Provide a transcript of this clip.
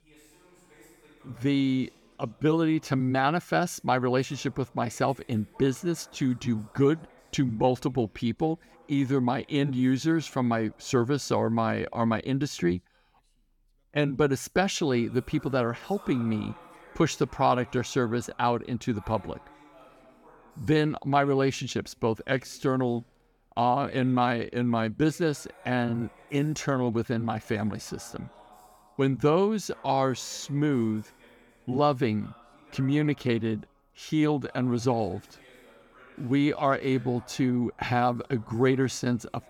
the ability to manifest my relationship with myself in business to do good to multiple people either my end users from my service or my or my industry and but especially the people that are helping me push the product or service out into the public then my relationships both external uh, in my in my business and internal within my family system. When those are smooth, loving, communicated, healed and resolved, we are able to have a greater sense of